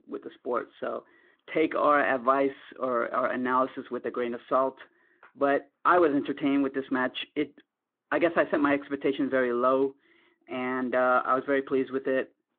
with the sport. So take our advice or our analysis with a grain of salt. But I was entertained with this match. It, I guess, I set my expectations very low, and uh, I was very pleased with it.